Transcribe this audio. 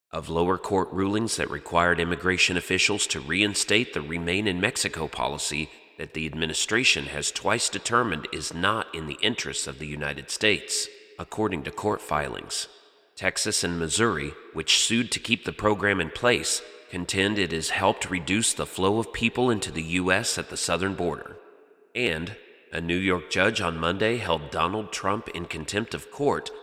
of lower court rulings that required immigration officials to reinstate the remain in Mexico policy that the administration has twice determined is not in the interests of the United States according to court filings. Texas and Missouri, which sued to keep the program in place, contend it has helped reduce the flow of people into the U.S. at the southern border. And, a New York judge on Monday held Donald Trump in contempt of court